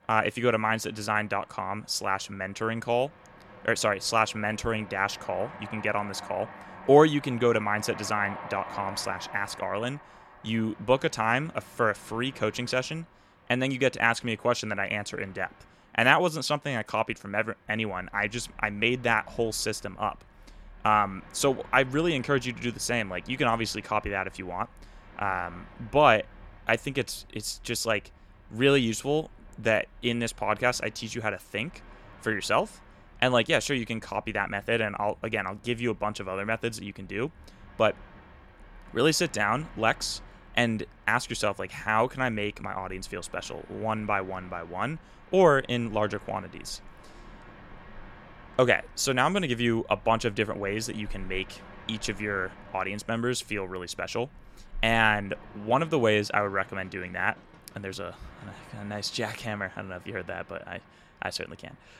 uh, if you go to mindsetdesign.com slash mentoring call or sorry slash mentoring dash call you can get on this call or you can go to mindsetdesign.com slash ask Arlen you book a time for a free coaching session and then you get to ask me a question that i answer in depth and that wasn't something i copied from ever, anyone i just i made that whole system up um, so i really encourage you to do the same like you can obviously copy that if you want um, but i think it's it's just like really useful that in this podcast i teach you how to think for yourself and like yeah sure you can copy that method and i'll again i'll give you a bunch of other methods that you can do but really sit down lex and ask yourself, like, how can I make my audience feel special one by one by one or in larger quantities? Okay, so now I'm gonna give you a bunch of different ways that you can make each of your audience members feel really special. And one of the ways I would recommend doing that, and there's a, a nice jackhammer, I don't know if you heard that, but I, I certainly can.